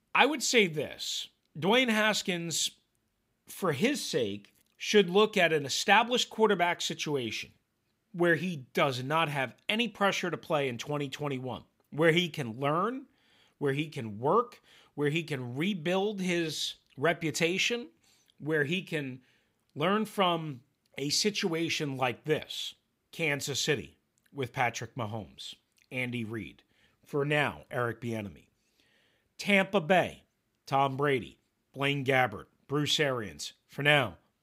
I would say this: Dwayne Haskins, for his sake, should look at an established quarterback situation. Where he does not have any pressure to play in 2021, where he can learn, where he can work, where he can rebuild his reputation, where he can learn from a situation like this Kansas City with Patrick Mahomes, Andy Reid. For now, Eric Bieniemy, Tampa Bay, Tom Brady, Blaine Gabbard, Bruce Arians. For now,